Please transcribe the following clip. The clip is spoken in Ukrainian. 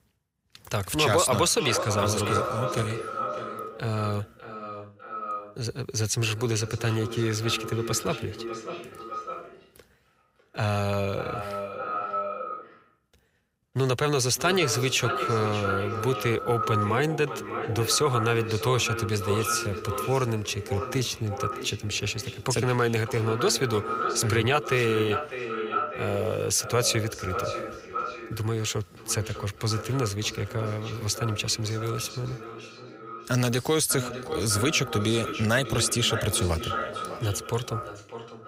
Так, Вчасно. Ну, або, або собі сказав, сказав. зробив. Окей. Так. За, за цим ж буде запитання, які звички тебе послаблюють. Е, ну, напевно, з останніх звичок бути open-minded до всього, навіть до того, що тобі здається потворним чи критичним, чи там ще щось таке, поки це... немає негативного досвіду, сприйняти е, ситуацію відкрито. Думаю, що це також позитивна звичка, яка останнім часом з'явилася в мене. А над якою з цих звичок тобі найпростіше працювати? Над спортом.